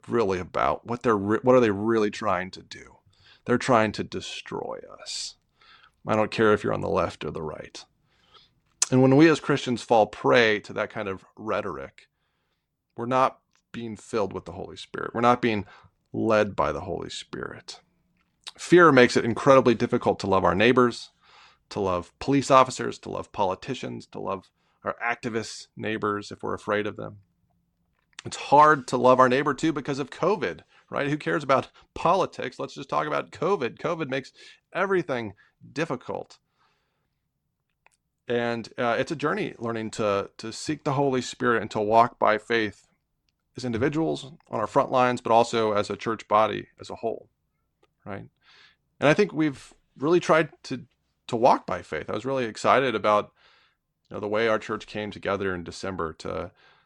really about? What they're re- what are they really trying to do? They're trying to destroy us. I don't care if you're on the left or the right. And when we as Christians fall prey to that kind of rhetoric, we're not being filled with the Holy Spirit. We're not being led by the Holy Spirit. Fear makes it incredibly difficult to love our neighbors, to love police officers, to love politicians, to love our activists' neighbors if we're afraid of them. It's hard to love our neighbor too because of COVID, right? Who cares about politics? Let's just talk about COVID. COVID makes everything difficult. And uh, it's a journey learning to, to seek the Holy Spirit and to walk by faith as individuals on our front lines but also as a church body as a whole right and i think we've really tried to to walk by faith i was really excited about you know the way our church came together in december to